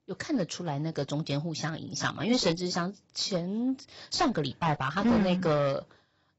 就看得出来那个中间互相影响嘛，因为沈志祥前上个礼拜吧，他的那个、嗯